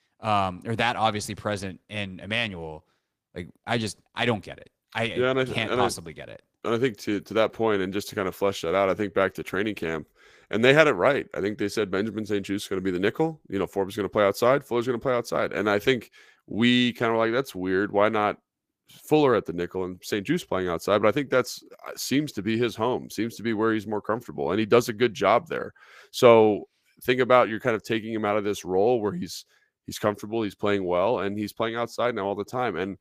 or that obviously present in Emmanuel. Like I just, I don't get it. I, yeah, I can't th- possibly I, get it. And I think to, to that point, and just to kind of flesh that out, I think back to training camp, and they had it right. I think they said Benjamin St. Juice is going to be the nickel. You know, Forbes is going to play outside. Fuller is going to play outside. And I think we kind of like that's weird. Why not Fuller at the nickel and St. Juice playing outside? But I think that's seems to be his home. Seems to be where he's more comfortable, and he does a good job there. So think about you're kind of taking him out of this role where he's he's comfortable, he's playing well and he's playing outside now all the time and